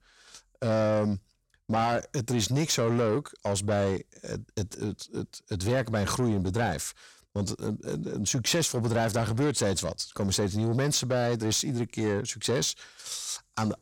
Um, maar het, er is niks zo leuk als bij het, het, het, het werken bij een groeiend bedrijf. Want een, een succesvol bedrijf, daar gebeurt steeds wat. Er komen steeds nieuwe mensen bij, er is iedere keer succes. Aan de